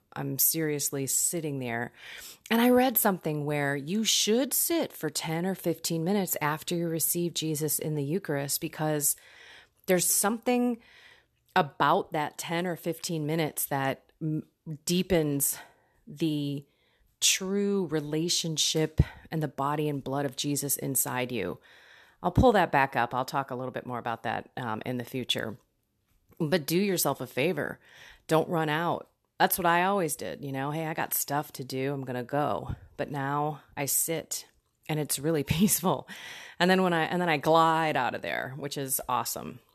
I'm seriously sitting there. And I read something where you should sit for 10 or 15 minutes after you receive Jesus in the Eucharist because there's something about that 10 or 15 minutes that m- deepens the true relationship and the body and blood of Jesus inside you. I'll pull that back up. I'll talk a little bit more about that um, in the future but do yourself a favor don't run out that's what i always did you know hey i got stuff to do i'm gonna go but now i sit and it's really peaceful and then when i and then i glide out of there which is awesome